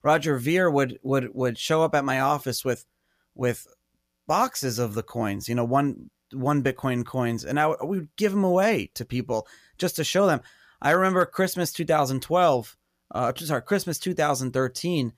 Roger Veer would would would show up at my office with with boxes of the coins. You know one. One Bitcoin coins, and I would, we would give them away to people just to show them. I remember Christmas 2012. uh, Sorry, Christmas 2013.